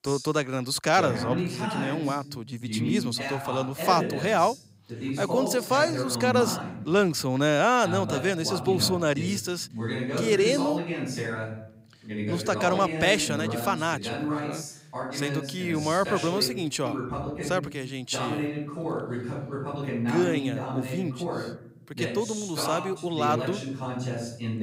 to, toda a grana dos caras, óbvio que isso aqui não é um ato de vitimismo, só tô falando fato real. Aí quando você faz, os caras lançam, né? Ah, não, tá vendo? Esses bolsonaristas querendo nos tacar uma pecha né, de fanáticos, né? Sendo que o maior problema é o seguinte, ó. Sabe por que a gente ganha ouvintes? Porque todo mundo sabe o lado